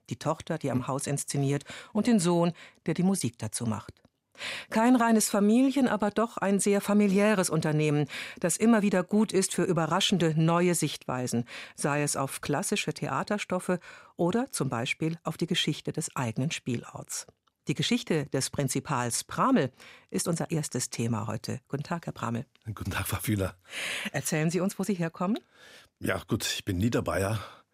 die Tochter, die am Haus inszeniert und den Sohn, der die Musik dazu macht. Kein reines Familien, aber doch ein sehr familiäres Unternehmen, das immer wieder gut ist für überraschende neue Sichtweisen, sei es auf klassische Theaterstoffe oder zum Beispiel auf die Geschichte des eigenen Spielorts. Die Geschichte des Prinzipals Pramel ist unser erstes Thema heute. Guten Tag, Herr Pramel. Guten Tag, Frau Fühler. Erzählen Sie uns, wo Sie herkommen? Ja, gut. Ich bin Niederbayer,